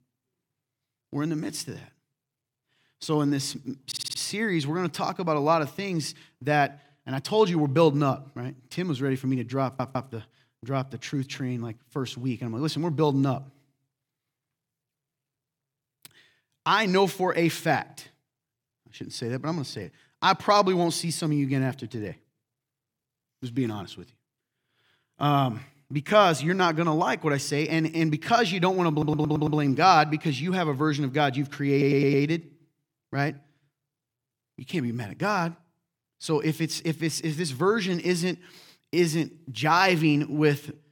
We're in the midst of that. So in this series we're going to talk about a lot of things that and I told you we're building up, right? Tim was ready for me to drop the drop the truth train like first week and I'm like, "Listen, we're building up." I know for a fact. I shouldn't say that, but I'm going to say it. I probably won't see some of you again after today. Just being honest with you, um, Because you're not going to like what I say, and, and because you don't want to blame God, because you have a version of God you've created, right, you can't be mad at God. So if, it's, if, it's, if this version isn't, isn't jiving with